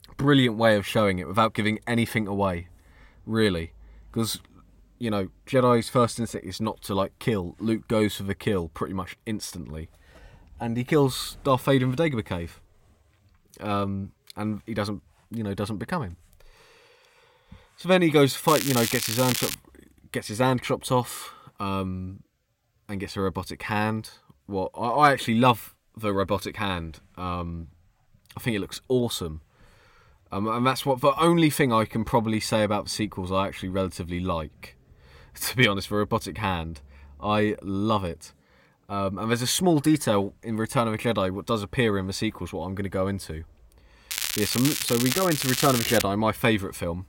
Brilliant way of showing it without giving anything away, really. Because you know, Jedi's first instinct is not to like kill. Luke goes for the kill pretty much instantly, and he kills Darth Vader in the Dagobah cave. Um, and he doesn't, you know, doesn't become him. So then he goes to fight, you know, gets his hand tro- gets his hand chopped off, um, and gets a robotic hand. Well, I actually love the robotic hand. Um, I think it looks awesome, um, and that's what the only thing I can probably say about the sequels. I actually relatively like, to be honest. The robotic hand, I love it. Um, and there's a small detail in Return of the Jedi. What does appear in the sequels? What I'm going to go into. But yeah, so, so we go into Return of the Jedi, my favourite film.